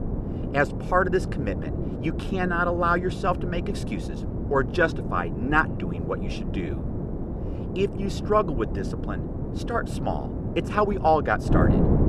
As part of this commitment, you cannot allow yourself to make excuses. Or justify not doing what you should do. If you struggle with discipline, start small. It's how we all got started.